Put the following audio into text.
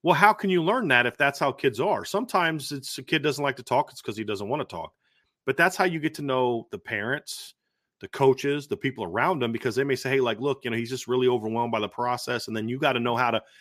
Well how can you learn that if that's how kids are? Sometimes it's a kid doesn't like to talk it's cuz he doesn't want to talk. But that's how you get to know the parents, the coaches, the people around them because they may say hey like look, you know he's just really overwhelmed by the process and then you got to know how to